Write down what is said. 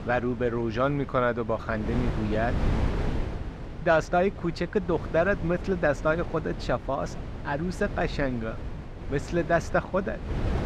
و رو به روژان می کند و با خنده می گوید دستای کوچک دخترت مثل دستای خودت شفاست عروس قشنگم، مثل دست خودت